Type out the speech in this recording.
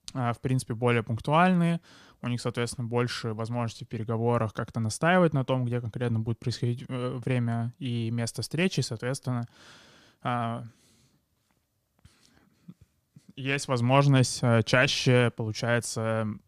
в принципе, более пунктуальные, у них, соответственно, больше возможности в переговорах как-то настаивать на том, где конкретно будет происходить время и место встречи, соответственно, есть возможность чаще, получается,